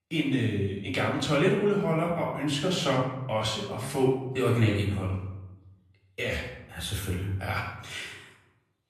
en, øh, en gammel toiletruleholder og ønsker så også at få det er originale indhold. Ja. Ja, selvfølgelig. Ja.